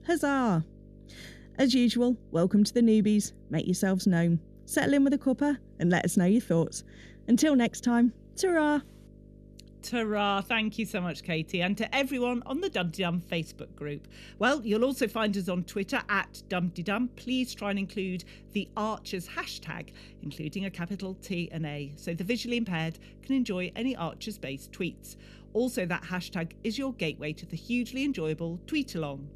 Huzzah! As usual, welcome to the newbies. Make yourselves known. Settle in with a cuppa and let us know your thoughts. Until next time, ta ra! Tara, thank you so much, Katie, and to everyone on the Dumpty Dum Facebook group. Well, you'll also find us on Twitter at Dumpty Dum. Please try and include the Archers hashtag, including a capital T and A, so the visually impaired can enjoy any Archers-based tweets. Also, that hashtag is your gateway to the hugely enjoyable Tweet Along.